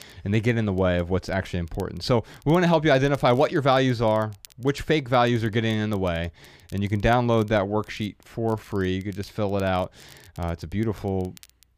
and they get in the way of what's actually important. So we want to help you identify what your values are. Which fake values are getting in the way? And you can download that worksheet for free. You could just fill it out. Uh, it's a beautiful,